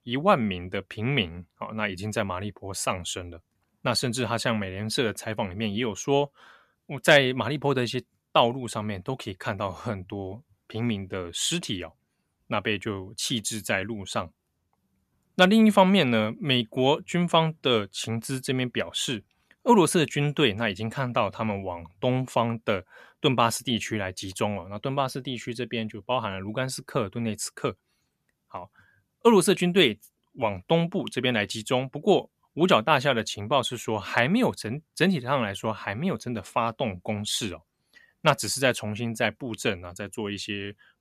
一万名的平民啊，那已经在马利坡丧生了。那甚至他像美联社的采访里面也有说，我在马利坡的一些道路上面都可以看到很多平民的尸体哦，那被就弃置在路上。那另一方面呢，美国军方的情资这边表示，俄罗斯的军队那已经看到他们往东方的顿巴斯地区来集中了、哦，那顿巴斯地区这边就包含了卢甘斯克、顿涅茨克。好，俄罗斯的军队往东部这边来集中，不过五角大厦的情报是说，还没有整整体上来说还没有真的发动攻势哦。那只是在重新在布阵啊，在做一些